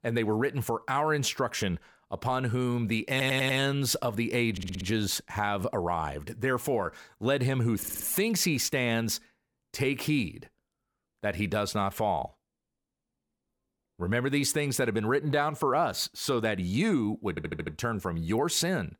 and they were written for our instruction, upon whom the ends of the ages have arrived. Therefore, let him who thinks he stands take heed that he does not fall. Remember these things that have been written down for us, so that you would turn from your sin